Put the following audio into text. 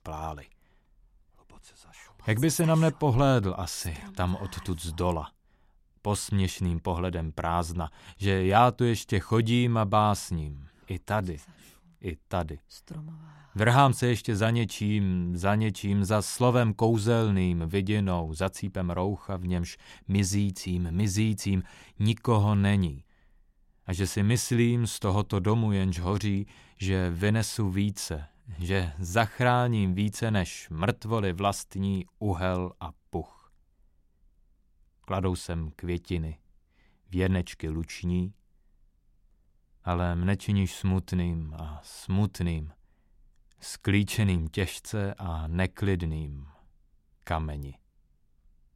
pláli. Zašub. Jak by se na mne pohlédl Strumová asi tam odtud z dola? Posměšným pohledem prázdna, že já tu ještě chodím a básním. I tady, i tady. Vrhám se ještě za něčím, za něčím, za slovem kouzelným, viděnou, za cípem roucha v němž, mizícím, mizícím, nikoho není. A že si myslím z tohoto domu jenž hoří, že vynesu více, že zachráním více než mrtvoli vlastní uhel a puch. Kladou sem květiny, věnečky luční, ale mne činíš smutným a smutným, sklíčeným těžce a neklidným kameni.